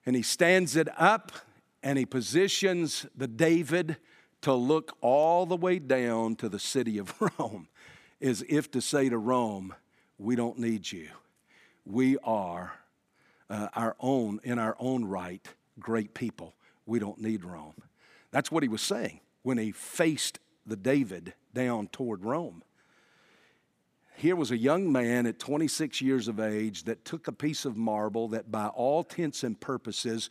And he stands it up and he positions the David to look all the way down to the city of Rome, as if to say to Rome, We don't need you. We are uh, our own, in our own right, great people. We don't need Rome. That's what he was saying when he faced the David down toward Rome. Here was a young man at 26 years of age that took a piece of marble that, by all tents and purposes,